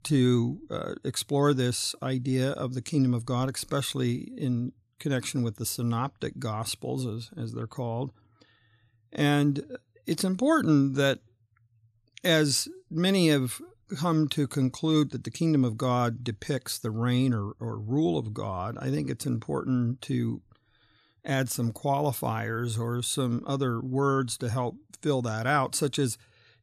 to uh, explore this idea of the kingdom of God, especially in connection with the synoptic gospels, as, as they're called. And it's important that as many of come to conclude that the kingdom of god depicts the reign or, or rule of god i think it's important to add some qualifiers or some other words to help fill that out such as